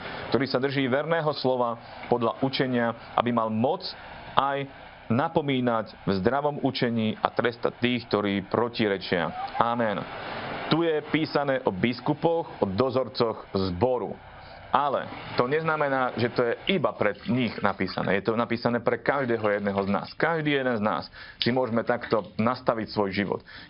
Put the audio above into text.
ktorý sa drží verného slova podľa učenia, aby mal moc aj napomínať v zdravom učení a trestať tých, ktorí protirečia. Amen. Tu je písané o biskupoch, o dozorcoch zboru. Ale to neznamená, že to je iba pre nich napísané. Je to napísané pre každého jedného z nás. Každý jeden z nás si môžeme takto nastaviť svoj život.